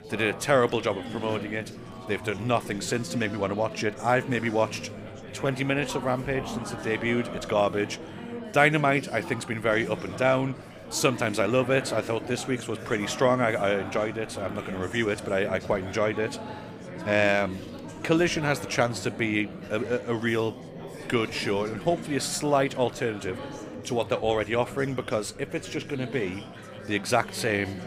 They did a terrible job of promoting it. They've done nothing since to make me want to watch it. I've maybe watched 20 minutes of Rampage since it debuted. It's garbage dynamite, i think, has been very up and down. sometimes i love it. i thought this week's was pretty strong. i, I enjoyed it. i'm not going to review it, but i, I quite enjoyed it. Um, collision has the chance to be a, a, a real good show and hopefully a slight alternative to what they're already offering, because if it's just going to be the exact same